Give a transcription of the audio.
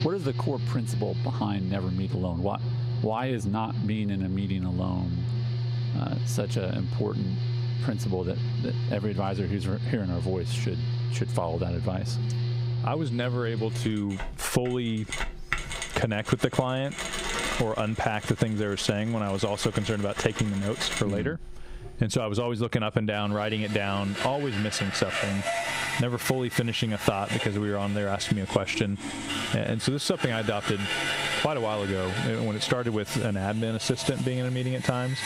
what is the core principle behind never meet alone? Why, why is not being in a meeting alone uh, such an important principle that, that every advisor who's re- hearing our voice should, should follow that advice? I was never able to fully connect with the client or unpack the things they were saying when I was also concerned about taking the notes for mm-hmm. later. And so I was always looking up and down, writing it down, always missing something, never fully finishing a thought because we were on there asking me a question. And, and so this is something I adopted quite a while ago when it started with an admin assistant being in a meeting at times